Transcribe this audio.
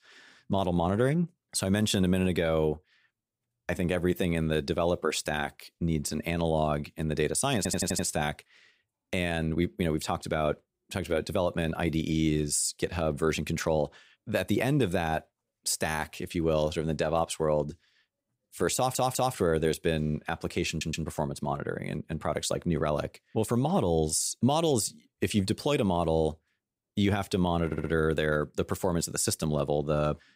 model monitoring. So I mentioned a minute ago, I think everything in the developer stack needs an analog in the data science stack. And we you know we've talked about talked about development, IDEs, GitHub, version control. at the end of that stack, if you will, sort of in the DevOps world, for software, there's been application performance monitoring and, and products like New Relic. Well, for models, models, if you've deployed a model, you have to monitor their the performance at the system level, the